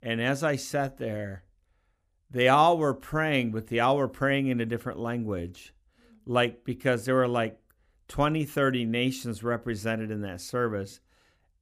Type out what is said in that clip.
And as I sat there, they all were praying, but they all were praying in a different language, mm-hmm. like because there were like 20, 30 nations represented in that service